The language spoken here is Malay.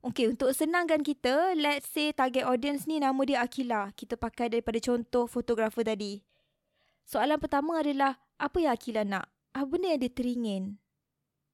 Okay, untuk senangkan kita, let's say target audience ni nama dia Akila. Kita pakai daripada contoh fotografer tadi. Soalan pertama adalah, apa yang Akila nak? Apa benda yang dia teringin?